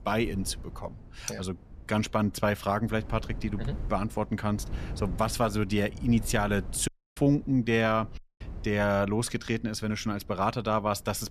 Buy-in zu bekommen. Ja. Also ganz spannend: zwei Fragen, vielleicht Patrick, die du mhm. beantworten kannst. So, was war so der initiale Zündfunken, der, der losgetreten ist, wenn du schon als Berater da warst, dass das